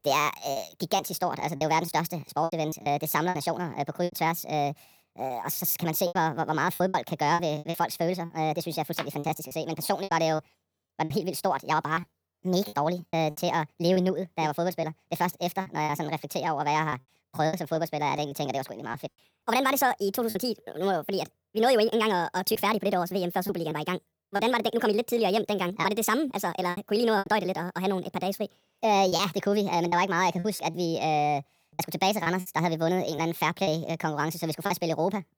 det er øh, gigantisk stort. Altså, det er jo verdens største sportsevent. Øh, det samler nationer øh, på kryds og tværs. Øh, øh, og så kan man se, hvor, hvor, hvor meget fodbold kan gøre ved, ved folks følelser. Øh, det synes jeg er fuldstændig fantastisk at se. Men personligt var det jo, var det jo helt vildt stort. Jeg var bare mega dårlig øh, til at leve i nuet, da jeg var fodboldspiller. Det er først efter, når jeg sådan reflekterer over, hvad jeg har prøvet som fodboldspiller, at jeg egentlig tænker, det var sgu egentlig meget fedt. Og hvordan var det så i 2010? Nu du, fordi at, vi nåede jo ikke, ikke engang at, at færdig på det års VM, før Superligaen var i gang. Hvordan var det den, Nu kom I lidt tidligere hjem dengang. Ja. Var det det samme? Altså, eller kunne I lige nå at fordøje det lidt og, og have nogle, et par dages fri? ja, uh, yeah, det kunne vi. Uh, men der var ikke meget. Jeg kan huske, at vi... Uh, der skulle tilbage til Randers, der havde vi vundet en eller anden fair play-konkurrence, så vi skulle faktisk spille Europa,